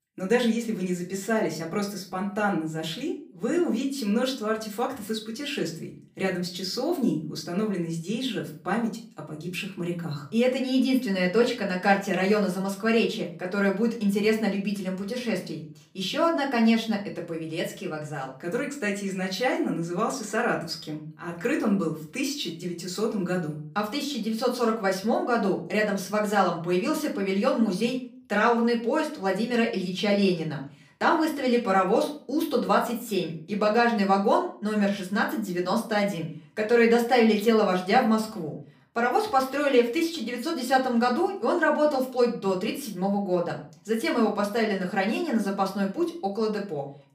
Но даже если вы не записались, а просто спонтанно зашли, вы увидите множество артефактов из путешествий. Рядом с часовней установлены здесь же в память о погибших моряках. И это не единственная точка на карте района Замоскворечья, которая будет интересна любителям путешествий. Еще одна, конечно, это Павелецкий вокзал. Который, кстати, изначально назывался Саратовским. А открыт он был в 1900 году. А в 1948 году рядом с вокзалом появился павильон-музей траурный поезд Владимира Ильича Ленина. Там выставили паровоз У-127 и багажный вагон номер 1691, которые доставили тело вождя в Москву. Паровоз построили в 1910 году, и он работал вплоть до 1937 года. Затем его поставили на хранение на запасной путь около депо.